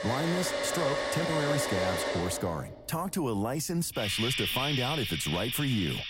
blindness, stroke, temporary scabs, or scarring. Talk to a licensed specialist to find out if it's right for you.